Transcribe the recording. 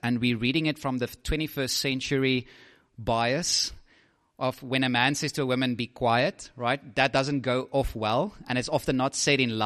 and we're reading it from the 21st century bias of when a man says to a woman be quiet right that doesn't go off well and it's often not said in